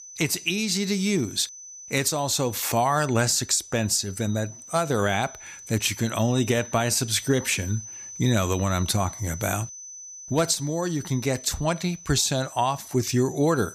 it's easy to use. It's also far less expensive than that other app that you can only get by subscription. You know the one I'm talking about. What's more, you can get 20% off with your order